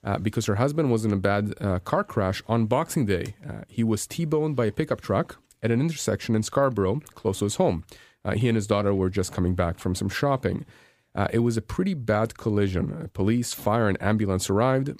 uh, because her husband was in a bad uh, car crash on Boxing Day. Uh, he was T boned by a pickup truck at an intersection in Scarborough close to his home. Uh, he and his daughter were just coming back from some shopping. Uh, it was a pretty bad collision uh, police fire and ambulance arrived